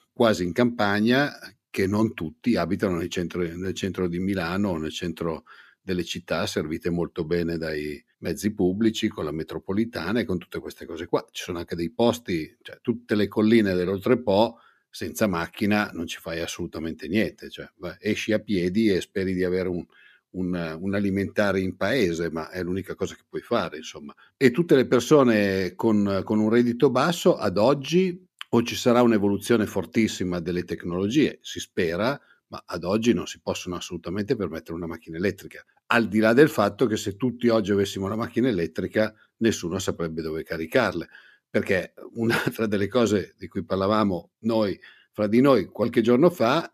quasi in campagna, che non tutti abitano nel centro, nel centro di Milano o nel centro delle città servite molto bene dai mezzi pubblici, con la metropolitana e con tutte queste cose qua. Ci sono anche dei posti, cioè, tutte le colline dell'Oltrepo, senza macchina non ci fai assolutamente niente. Cioè, esci a piedi e speri di avere un, un, un alimentare in paese, ma è l'unica cosa che puoi fare. Insomma. E tutte le persone con, con un reddito basso, ad oggi o ci sarà un'evoluzione fortissima delle tecnologie, si spera, ma ad oggi non si possono assolutamente permettere una macchina elettrica. Al di là del fatto che se tutti oggi avessimo una macchina elettrica, nessuno saprebbe dove caricarle. Perché un'altra delle cose di cui parlavamo noi. Fra di noi qualche giorno fa